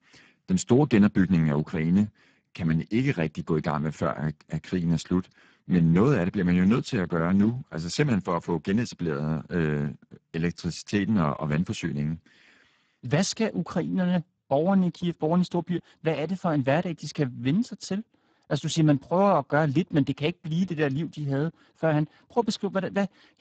Den store genopbygning af Ukraine kan man ikke rigtig gå i gang med, før at krigen er slut. Men noget af det bliver man jo nødt til at gøre nu, altså simpelthen for at få genetableret øh, elektriciteten og, og vandforsyningen. Hvad skal ukrainerne, borgerne i Kiev, borgerne i store byer, hvad er det for en hverdag, de skal vende sig til? Altså du siger, man prøver at gøre lidt, men det kan ikke blive det der liv, de havde førhen. Prøv at beskrive, hvad, hvad